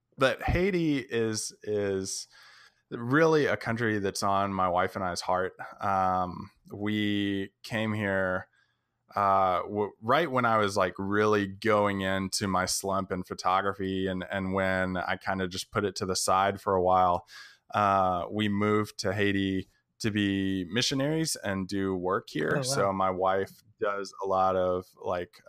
but Haiti is is really a country that's on my wife and I's heart. Um, we came here uh, w- right when I was like really going into my slump in photography, and and when I kind of just put it to the side for a while, uh, we moved to Haiti to be missionaries and do work here. Oh, wow. So my wife does a lot of like